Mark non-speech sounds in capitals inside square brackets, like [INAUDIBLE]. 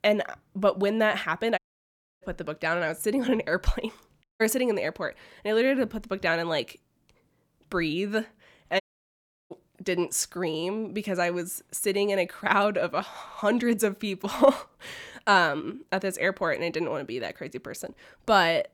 and but when that happened, put the book down and I was sitting on an airplane or sitting in the airport and I literally had to put the book down and like breathe and didn't scream because I was sitting in a crowd of hundreds of people. [LAUGHS] Um, at this airport and I didn't want to be that crazy person. But